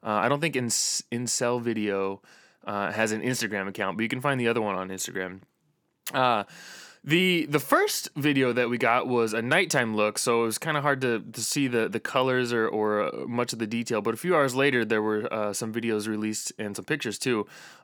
I don't think in in cell video uh, has an instagram account but you can find the other one on instagram uh, the, the first video that we got was a nighttime look, so it was kind of hard to, to see the, the colors or, or much of the detail. But a few hours later, there were uh, some videos released and some pictures too